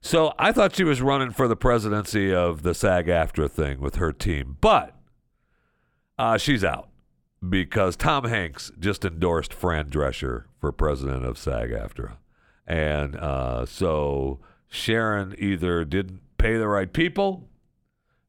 so i thought she was running for the presidency of the sag after thing with her team but uh, she's out because tom hanks just endorsed fran drescher for president of sag after and uh, so Sharon either didn't pay the right people,